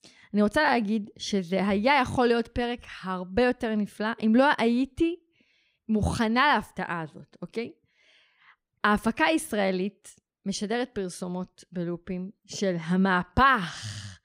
אני רוצה להגיד שזה היה יכול להיות פרק הרבה יותר נפלא, אם לא הייתי... מוכנה להפתעה הזאת, אוקיי? ההפקה הישראלית משדרת פרסומות בלופים של המהפך,